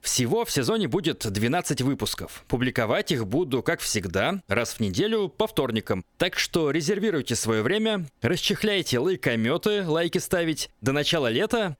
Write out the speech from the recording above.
Всего в сезоне будет 12 выпусков. Публиковать их буду, как всегда, раз в неделю по вторникам. Так что резервируйте свое время, расчехляйте лайкометы, лайки ставить. До начала лета